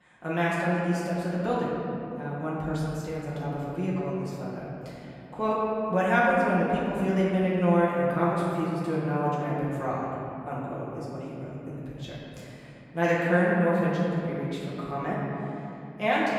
amassed on the east steps of the building. Uh, one person stands on top of a vehicle in this photo. Quote, what happens when the people feel they've been ignored and Congress refuses to acknowledge rampant fraud, unquote, is what he wrote in the picture. Neither Kern nor Fincham could be reached for comment. And